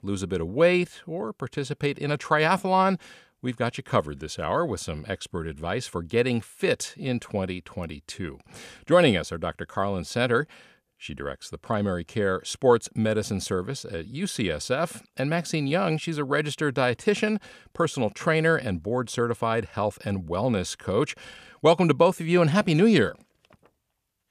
lose a bit of weight, or participate in a triathlon, We've got you covered this hour with some expert advice for getting fit in 2022. Joining us are Dr. Carlin Center. She directs the primary care sports medicine service at UCSF. And Maxine Young, she's a registered dietitian, personal trainer, and board certified health and wellness coach. Welcome to both of you and Happy New Year. Happy New Year.